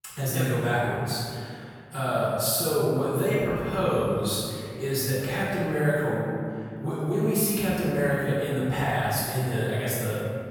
as they yep. go backwards. Uh, so what they propose is that Captain America, w- when we see Captain America in the past, in the I guess the